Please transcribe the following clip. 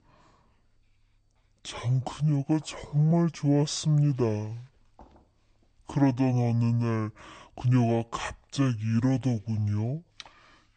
전 그녀가 정말 좋았습니다. 그러던 어느 날 그녀가 갑자기 이러더군요.